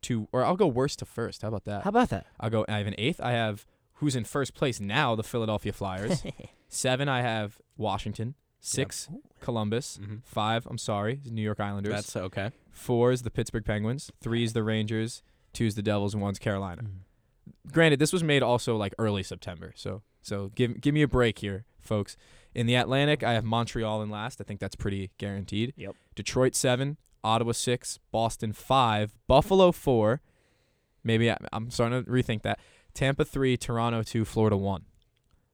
to, or I'll go worst to first. How about that? How about that? I'll go. I have an eighth. I have who's in first place now? The Philadelphia Flyers. Seven. I have Washington. Six, yep. Columbus. Mm-hmm. Five. I'm sorry, New York Islanders. That's okay. Four is the Pittsburgh Penguins. Three is the Rangers. Two is the Devils, and one is Carolina. Mm-hmm. Granted, this was made also like early September, so so give give me a break here, folks. In the Atlantic, I have Montreal in last. I think that's pretty guaranteed. Yep. Detroit seven, Ottawa six, Boston five, Buffalo four. Maybe I, I'm starting to rethink that. Tampa three, Toronto two, Florida one.